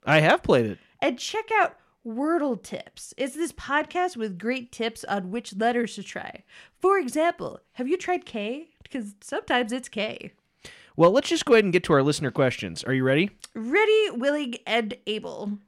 I have played it. And check out Wordle Tips. It's this podcast with great tips on which letters to try. For example, have you tried K? Because sometimes it's K. Well, let's just go ahead and get to our listener questions. Are you ready? Ready, willing, and able.